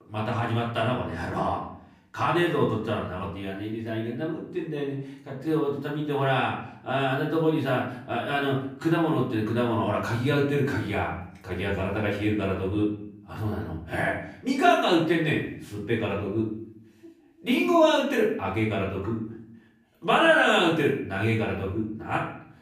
うまた始まったなこのやろうカネおとったらんなこと言わねえでさんいろんなもんってんだよねかっておとったん見てほらあんなとこにさあだものうってる果物ほら柿が売ってる柿が柿が体が冷えるから毒あそうなのえみかんが売ってんねすっぺから毒りんごが売ってるあけから毒バナナが売ってるなげから毒なっ